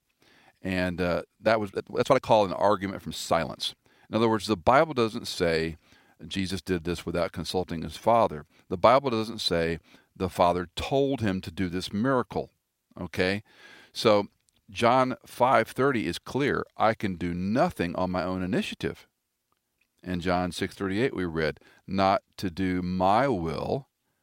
and uh, that was that's what i call an argument from silence. In other words, the Bible doesn't say Jesus did this without consulting his father. The Bible doesn't say the father told him to do this miracle. Okay? So, John 5:30 is clear. I can do nothing on my own initiative. In John 6:38, we read, not to do my will,